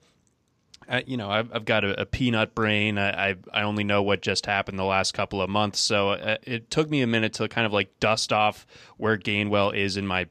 Uh, you know, I've, I've got a, a peanut brain. I, I, I only know what just happened the last couple of months. So I, it took me a minute to kind of like dust off where Gainwell is in my